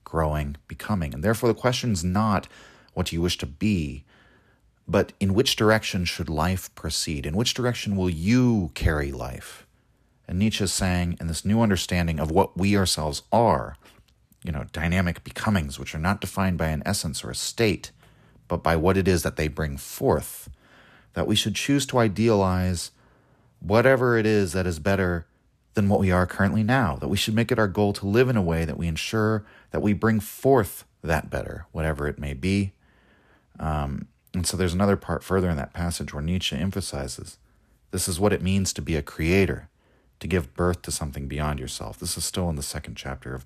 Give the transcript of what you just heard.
growing, becoming. And therefore the question's not what do you wish to be, but in which direction should life proceed? In which direction will you carry life? And Nietzsche is saying, in this new understanding of what we ourselves are, you know, dynamic becomings, which are not defined by an essence or a state but by what it is that they bring forth that we should choose to idealize whatever it is that is better than what we are currently now that we should make it our goal to live in a way that we ensure that we bring forth that better whatever it may be um, and so there's another part further in that passage where nietzsche emphasizes this is what it means to be a creator to give birth to something beyond yourself this is still in the second chapter of